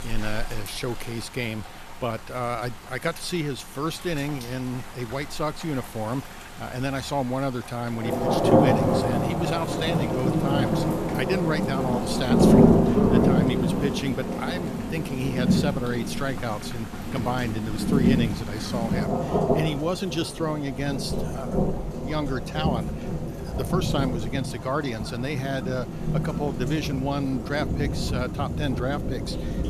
in a, a showcase game but uh, I, I got to see his first inning in a white sox uniform uh, and then i saw him one other time when he pitched two innings and he was outstanding both times I didn't write down all the stats from the time he was pitching, but I'm thinking he had seven or eight strikeouts in combined in those three innings that I saw him. And he wasn't just throwing against uh, younger talent. The first time was against the Guardians, and they had uh, a couple of Division One draft picks, uh, top 10 draft picks